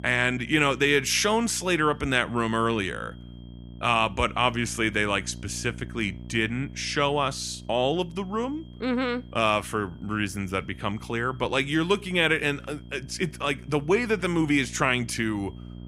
and you know they had shown slater up in that room earlier uh, but obviously, they like specifically didn't show us all of the room mm-hmm. uh, for reasons that become clear. But like, you're looking at it, and it's, it's like the way that the movie is trying to